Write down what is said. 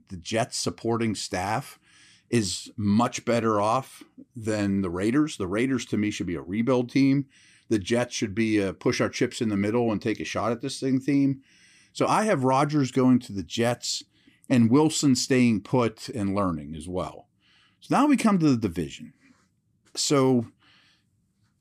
the Jets supporting staff. Is much better off than the Raiders. The Raiders, to me, should be a rebuild team. The Jets should be a push our chips in the middle and take a shot at this thing theme. So I have Rogers going to the Jets and Wilson staying put and learning as well. So now we come to the division. So